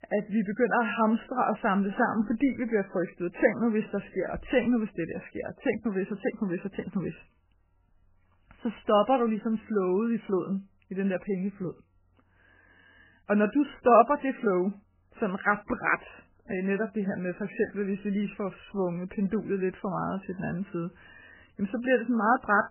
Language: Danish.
at vi begynder at hamstre og samle sammen, fordi vi bliver frygtstyret. Tænk nu, hvis der sker, og tænk nu, hvis det der sker, og tænk nu, hvis, og tænk nu, hvis, og tænk nu, hvis. Så stopper du ligesom flowet i floden, i den der pengeflod. Og når du stopper det flow, sådan ret brat netop det her med, for eksempel, hvis vi lige får svunget pendulet lidt for meget til den anden side, jamen så bliver det sådan meget brat